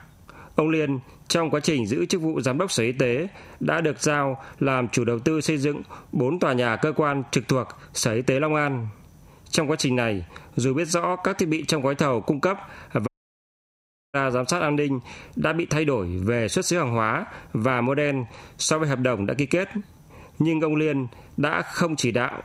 ông Liên trong quá trình giữ chức vụ giám đốc Sở Y tế đã được giao làm chủ đầu tư xây dựng 4 tòa nhà cơ quan trực thuộc Sở Y tế Long An. Trong quá trình này, dù biết rõ các thiết bị trong gói thầu cung cấp và camera giám sát an ninh đã bị thay đổi về xuất xứ hàng hóa và model so với hợp đồng đã ký kết, nhưng ông Liên đã không chỉ đạo